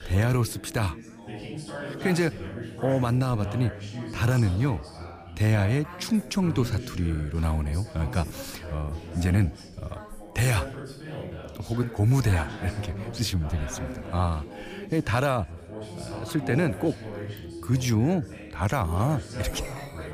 대아로 씁시다. 그, 이제, 어, 만나봤더니, 달아는요, 대아의 충청도 사투리로 나오네요. 그러니까, 어, 이제는, 어, 대아, 혹은 고무대아, 이렇게 쓰시면 되겠습니다. 아, 달아, 쓸 때는 꼭, 그 중, 다라 이렇게